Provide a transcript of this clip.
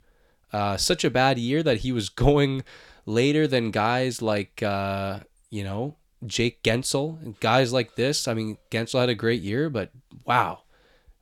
such a bad year that he was going later than guys like uh you know Jake Gensel, and guys like this. I mean, Gensel had a great year, but wow. Uh,